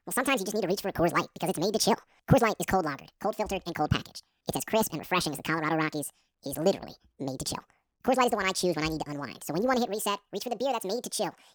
Well, sometimes you just need to reach for a Coors Light because it's made to chill. Coors Light is cold lagered, cold filtered, and cold packaged. It's as crisp and refreshing as the Colorado Rockies. It is literally made to chill. Coors Light is the one I choose when I need to unwind. So when you want to hit reset, Reach for the beer that's made to chill.